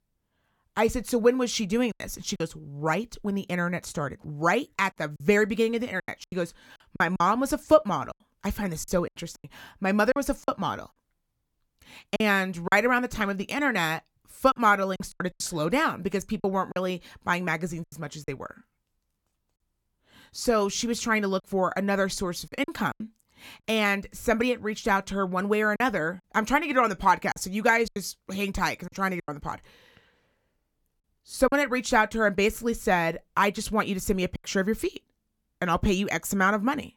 I said so when was she doing this? And she goes right when the internet started, right at the very beginning of the internet. She goes, my mom was a foot model. I find this so interesting. My mother was a foot model, and right around the time of the internet, foot modeling started to slow down because people weren't really buying magazines as much as they were. So she was trying to look for another source of income. And somebody had reached out to her one way or another. I'm trying to get her on the podcast, So you guys just hang tight cause I'm trying to get her on the pod. Someone had reached out to her and basically said, "I just want you to send me a picture of your feet, and I'll pay you x amount of money."